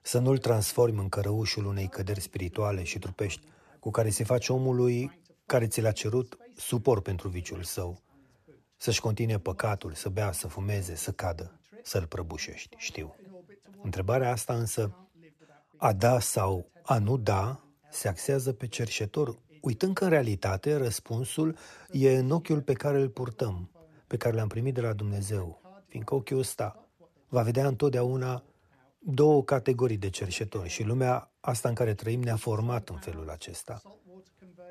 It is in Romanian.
să nu-l transformi în cărăușul unei căderi spirituale și trupești cu care se face omului care ți l-a cerut supor pentru viciul său. Să-și continue păcatul, să bea, să fumeze, să cadă, să-l prăbușești, știu. Întrebarea asta însă, a da sau a nu da, se axează pe cerșetor, uitând că în realitate răspunsul e în ochiul pe care îl purtăm, pe care l-am primit de la Dumnezeu, fiindcă ochiul ăsta va vedea întotdeauna două categorii de cerșetori și lumea asta în care trăim ne-a format în felul acesta.